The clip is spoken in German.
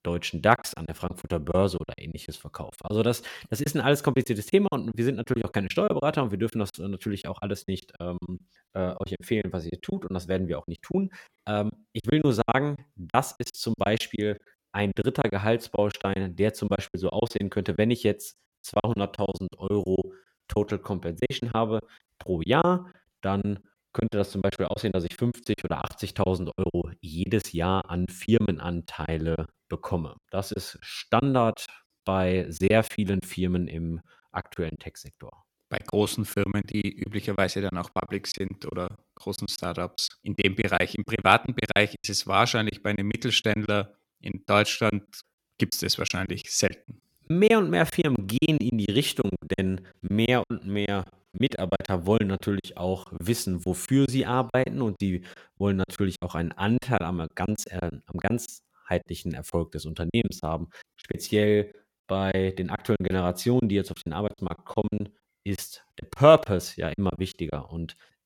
deutschen DAX an der Frankfurter Börse oder ähnliches verkaufen. Also das, das ist ein alles kompliziertes Thema und wir sind natürlich auch keine Steuerberater und wir dürfen das natürlich auch alles nicht ähm, äh, euch empfehlen, was ihr tut und das werden wir auch nicht tun. Ähm, ich will nur sagen, das ist zum Beispiel ein dritter Gehaltsbaustein, der zum Beispiel so aussehen könnte, wenn ich jetzt 200.000 Euro Total Compensation habe pro Jahr, dann könnte das zum Beispiel aussehen, dass ich 50 oder 80.000 Euro jedes Jahr an Firmenanteile Bekomme. Das ist Standard bei sehr vielen Firmen im aktuellen Tech-Sektor. Bei großen Firmen, die üblicherweise dann auch Public sind oder großen Startups. In dem Bereich, im privaten Bereich, ist es wahrscheinlich bei einem Mittelständler in Deutschland gibt es es wahrscheinlich selten. Mehr und mehr Firmen gehen in die Richtung, denn mehr und mehr Mitarbeiter wollen natürlich auch wissen, wofür sie arbeiten und sie wollen natürlich auch einen Anteil am ganz äh, am ganz Erfolg des Unternehmens haben. Speziell bei den aktuellen Generationen, die jetzt auf den Arbeitsmarkt kommen, ist der Purpose ja immer wichtiger und